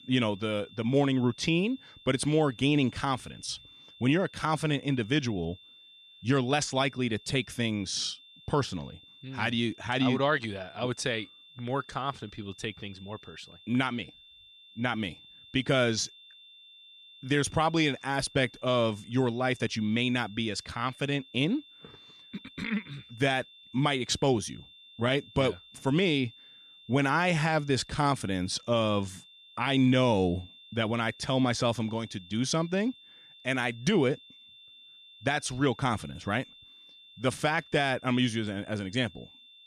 you know, the the morning routine, but it's more gaining confidence. When you're a confident individual, you're less likely to take things personally. Mm. How do you how do I you I would argue that. I would say more confident people take things more personally. Not me. Not me. Because there's probably an aspect of your life that you may not be as confident in that might expose you. Right, but yeah. for me, when I have this confidence of I know that when I tell myself I'm going to do something, and I do it, that's real confidence, right? The fact that I'm gonna use you as an, as an example